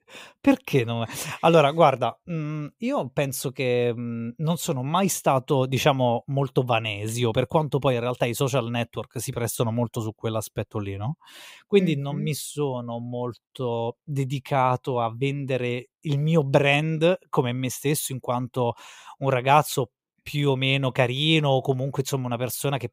perché no allora guarda io penso che non sono mai stato diciamo molto vanesio per quanto poi in realtà i social network si prestano molto su quell'aspetto lì no quindi mm-hmm. non mi sono molto dedicato a vendere il mio brand come me stesso in quanto un ragazzo più o meno carino o comunque insomma una persona che